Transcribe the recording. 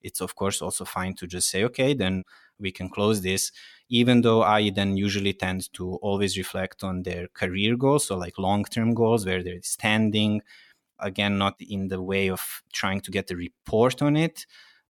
it's of course also fine to just say, okay, then we can close this. Even though I then usually tend to always reflect on their career goals, so like long term goals, where they're standing, again, not in the way of trying to get a report on it.